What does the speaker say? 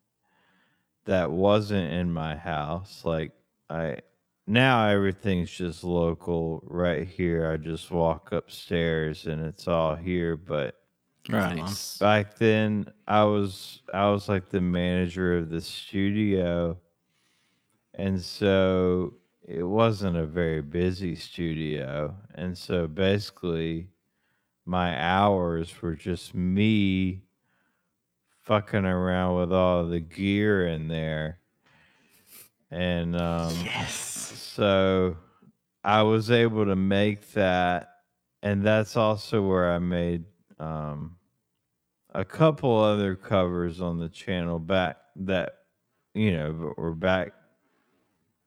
that wasn't in my house. Like I now everything's just local, right here. I just walk upstairs, and it's all here. But nice. back then, I was I was like the manager of the studio. And so it wasn't a very busy studio. And so basically, my hours were just me fucking around with all the gear in there. And um, yes. so I was able to make that. And that's also where I made um, a couple other covers on the channel back that, you know, were back